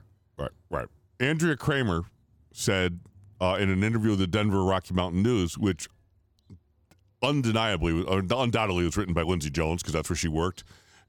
Right, right. Andrea Kramer said uh, in an interview with the Denver Rocky Mountain News, which undeniably, undoubtedly was written by Lindsay Jones because that's where she worked,